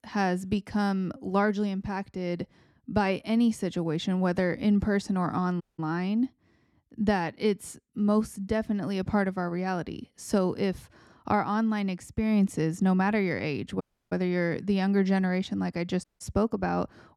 has become largely impacted by any situation, whether in person or online, that it's most definitely a part of our reality. So if our online experiences, no matter your age, whether you're the younger generation like I just spoke about,